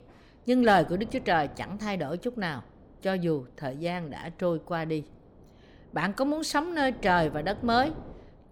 nhưng lời của Đức Chúa Trời chẳng thay đổi chút nào, cho dù thời gian đã trôi qua đi. Bạn có muốn sống nơi trời và đất mới,